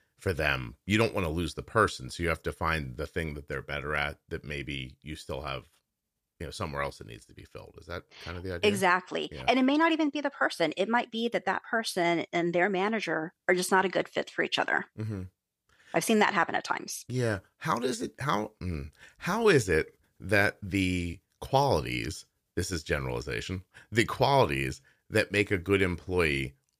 for them. You don't want to lose the person. So you have to find the thing that they're better at that maybe you still have. You know, somewhere else it needs to be filled. Is that kind of the idea? Exactly, yeah. and it may not even be the person. It might be that that person and their manager are just not a good fit for each other. Mm-hmm. I've seen that happen at times. Yeah. How does it how mm, how is it that the qualities? This is generalization. The qualities that make a good employee